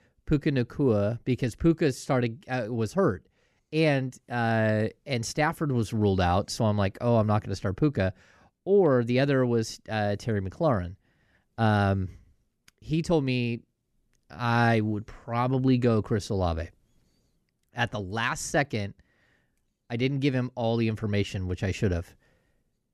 Puka Nakua, because Puka started uh, was hurt, and uh and Stafford was ruled out. So I'm like, oh, I'm not going to start Puka. Or the other was uh, Terry McLaren. Um, he told me I would probably go Chris Olave. At the last second, I didn't give him all the information, which I should have.